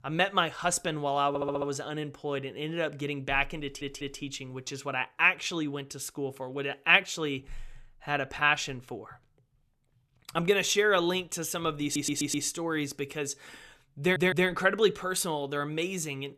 I met my husband while I was unemployed and ended up getting back into teaching, which is what I actually went to school for, what I actually had a passion for. I'm going to share a link to some of these stories because they're incredibly personal, they're amazing and,